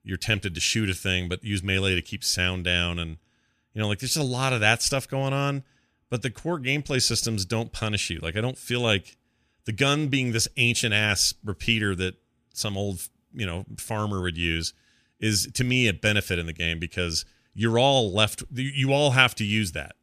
you're tempted to shoot a thing, but use melee to keep sound down and. You know, like there's just a lot of that stuff going on, but the core gameplay systems don't punish you. Like, I don't feel like the gun being this ancient ass repeater that some old, you know, farmer would use is to me a benefit in the game because you're all left, you all have to use that.